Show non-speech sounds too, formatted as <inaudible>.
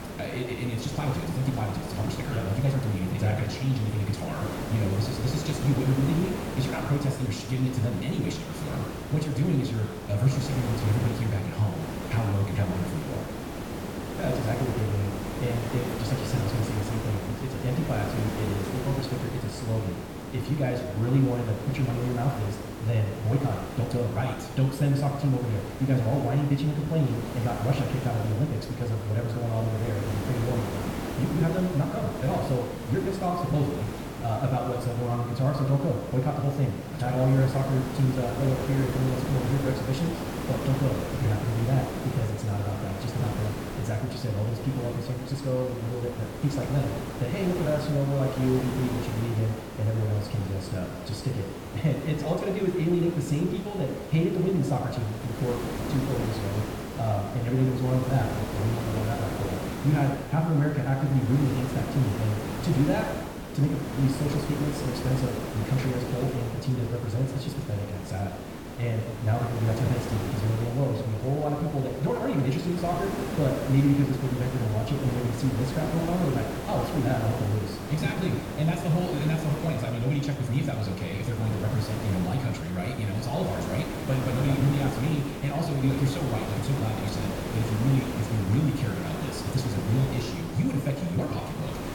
it, it, and it's just platitudes. It's empty platitudes. It's a bumper sticker. Yep. You're like you guys aren't doing anything. Exactly. You're not going to change anything in guitar. You know this is this is just you. What you're really doing is you're not protesting or sh- giving it to them in any way, shape, or form. What you're doing is you're uh, virtue signaling to everybody here back at home how woke and yep. how wonderful you are. Yeah, that's exactly what they're doing and if just like you said i was going to say the same thing it's it's an empty platitude it is a bumper sticker it's a slogan if you guys really wanted to put your money where your mouth is then boycott it don't go right don't send the soccer team over there you guys were all whining bitching and complaining and got russia kicked out of the olympics because of whatever's going on over there the ukraine war and whatnot you you had them not come at all so you're pissed off supposedly uh, about what's uh, going on in Qatar, so don't go. Boycott the whole thing. That's Have right. all your uh, soccer teams uh, play over here if anyone wants to come over here for exhibitions. But don't go. But they're not going to do that because it's not about that. It's just about them. Exactly what you said. All those people up in San Francisco and everyone that that thinks like them. That hey, look at us. You know we're like you. We believe what you believe in, and everyone else can just uh, just stick it. And it's all it's going to do is alienate the same people that hated the women's soccer team from four two four years ago. Um, and everything that was going on with that don't, don't even want to go down that rabbit hole. You had half of America actively rooting against that team and to do that, to make a, these social statements at expense of the country as a whole and the team that it represents, it's just pathetic and it's sad. And now they're going to do that to the men's team because you know damn well there's going to be a whole lot of people that don't aren't even interested in soccer, but maybe because of this big event they're going to watch it and then they're going to see this crap going on and they're back oh well, screw that. I hope they lose exactly. <laughs> and that's the whole and that's the whole point. Is like, I mean nobody checked with me if that was okay if they're going to represent you know my country right. You know it's all of ours right. But but nobody yep. nobody asked me. And also you're like you're so right. Like I'm so glad that you said that if you really if you really cared about this if this was a real issue you would affect your pocketbook